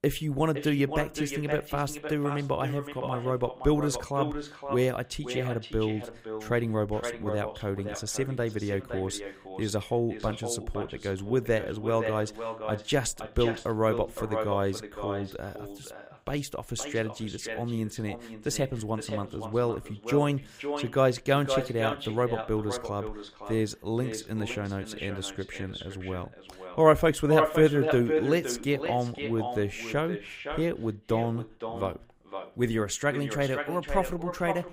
if you want to do your back testing a bit faster, do remember I have got my Robot Builders Club where I teach you how to build trading robots without coding. It's a seven day video course. There's a whole bunch of support that goes with that as well, guys. I just built a robot for the guys called, uh, just based off a strategy that's on the internet. This happens once a month as well if you join. So, guys, go and check it out the Robot Builders Club. There's links in the show notes and description as well. All right, folks, without further ado, let's get on with the show here with Don Vo. Whether you're a struggling trader or a profitable trader,